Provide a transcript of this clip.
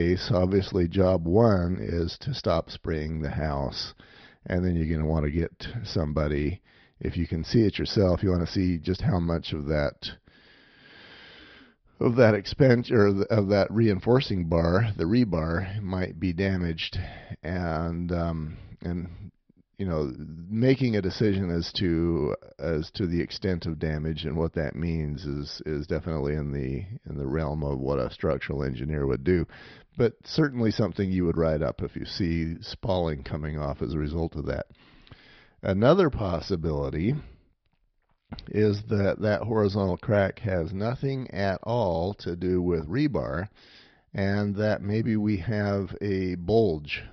obviously job one is to stop spraying the house and then you're going to want to get somebody if you can see it yourself you want to see just how much of that of that expense or of that reinforcing bar the rebar might be damaged and um and you know making a decision as to as to the extent of damage and what that means is, is definitely in the in the realm of what a structural engineer would do but certainly something you would write up if you see spalling coming off as a result of that another possibility is that that horizontal crack has nothing at all to do with rebar and that maybe we have a bulge